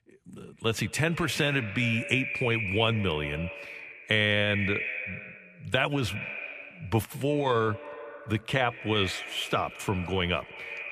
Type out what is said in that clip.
let's see, 10% would be $8.1 million And that was before the cap was stopped from going up.